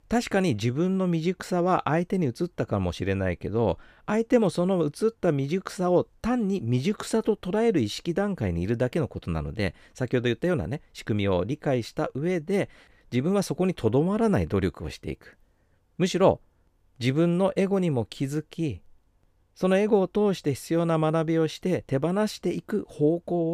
確かに自分の未熟さは相手に映ったかもしれないけど、相手もその映った未熟さを単に未熟さと捉える意識段階にいるだけのことなので、先ほど言ったようなね、仕組みを理解した上で、自分はそこに留まらない努力をしていく。むしろ、自分のエゴにも気づきそのエゴを通して必要な学びをして手放していく方向